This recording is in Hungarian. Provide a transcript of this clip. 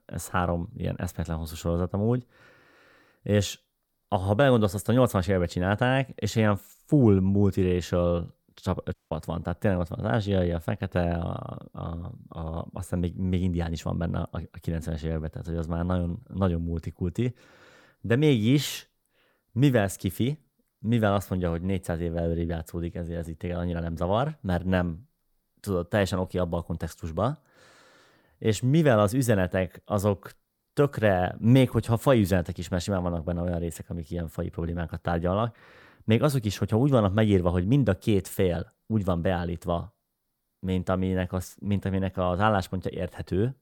ez három ilyen eszmetlen hosszú sorozat amúgy, és ha belegondolsz, azt a 80-as években csinálták, és ilyen full multi-racial csapat van, tehát tényleg ott van az ázsiai, a fekete, a, a, a, aztán még, még, indián is van benne a 90-es években, tehát hogy az már nagyon, nagyon multikulti, de mégis, mivel Skifi, mivel azt mondja, hogy 400 évvel előrébb játszódik, ezért ez itt igen, annyira nem zavar, mert nem tudod, teljesen oké okay abban a kontextusban. És mivel az üzenetek azok tökre, még hogyha a fai üzenetek is, mert vannak benne olyan részek, amik ilyen fai problémákat tárgyalnak, még azok is, hogyha úgy vannak megírva, hogy mind a két fél úgy van beállítva, mint aminek az, mint aminek az álláspontja érthető,